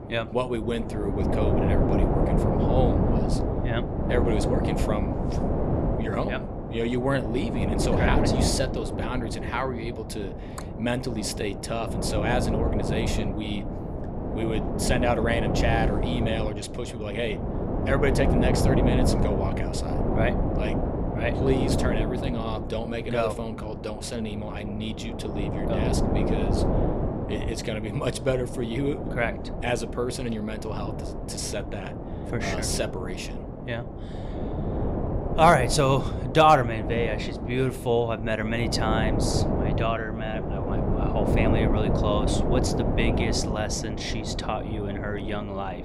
Yeah, what we went through with COVID and everybody working from home was yeah everybody was working from from your home. Yep. You know, you weren't leaving, and so Correct. how did you set those boundaries and how were you able to mentally stay tough? And so, as an organization, we we would send out a random chat or email or just push people like, "Hey, everybody, take the next thirty minutes and go walk outside." Right, like, right. Please turn everything off. Don't make another go. phone call. Don't send an email. I need you to leave your go. desk because it's going to be much better for you correct as a person and your mental health to, to set that for uh, sure. separation yeah all right so daughter Vaya, Bea, she's beautiful i've met her many times my daughter met my, my, my whole family are really close what's the biggest lesson she's taught you in her young